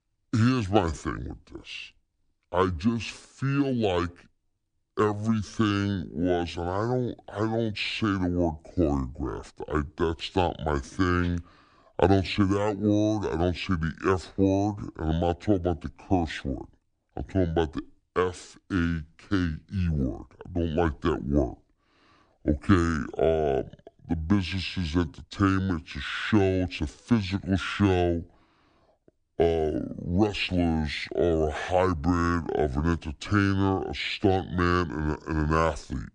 Here's my thing with this. I just feel like everything was, and I don't I don't say the word choreographed. I, that's not my thing. I don't say that word. I don't say the f word, and I'm not talking about the curse word. I'm talking about the f a k e word. I don't like that word. Okay, um, the business is entertainment. It's a show. It's a physical show. Uh, wrestlers are a hybrid of an entertainer, a stuntman, and, a, and an athlete.